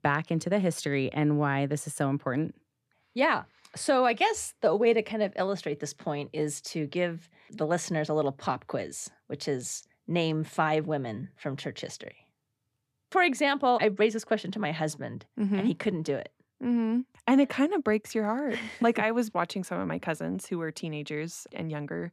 back into the history and why this is so important? Yeah. So I guess the way to kind of illustrate this point is to give the listeners a little pop quiz, which is name five women from church history. For example, I raised this question to my husband mm-hmm. and he couldn't do it. Mm-hmm. And it kind of breaks your heart. Like, I was watching some of my cousins who were teenagers and younger